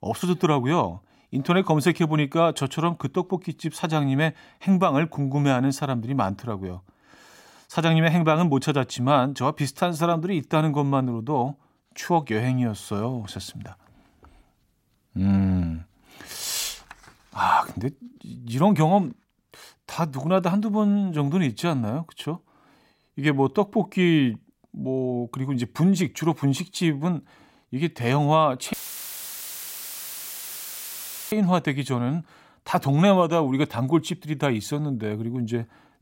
없어졌더라고요. 인터넷 검색해 보니까 저처럼 그 떡볶이 집 사장님의 행방을 궁금해하는 사람들이 많더라고요. 사장님의 행방은 못 찾았지만 저와 비슷한 사람들이 있다는 것만으로도 추억 여행이었어요. 오셨습니다. 음, 아 근데 이런 경험 다 누구나 다한두번 정도는 있지 않나요? 그렇죠? 이게 뭐 떡볶이 뭐 그리고 이제 분식 주로 분식집은 이게 대형화 체인화되기 전에는 다 동네마다 우리가 단골집들이 다 있었는데 그리고 이제